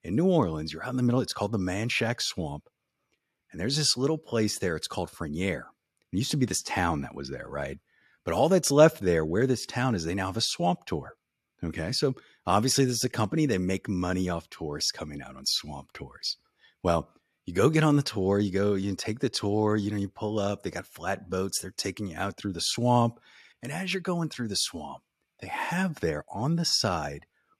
and New Orleans, you're out in the middle. It's called the Manshack Swamp. And there's this little place there. It's called Frenier. It used to be this town that was there, right? But all that's left there, where this town is, they now have a swamp tour. Okay. So obviously, this is a company. They make money off tourists coming out on swamp tours. Well, you go get on the tour. You go, you take the tour. You know, you pull up. They got flat boats. They're taking you out through the swamp. And as you're going through the swamp, they have there on the side,